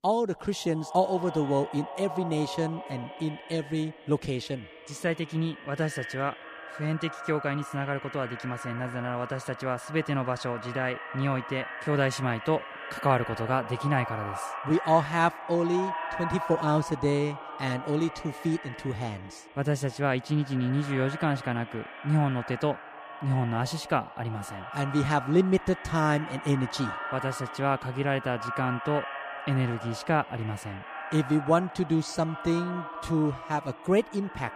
実際的に私たちは普遍的教会につながることはできません。なぜなら私たちはすべての場所、時代において兄弟姉妹と関わることができないからです。私たちは1日に24時間しかなく、日本の手と日本の足しかありません。私たちは限られた時間とエネルギーしかありません。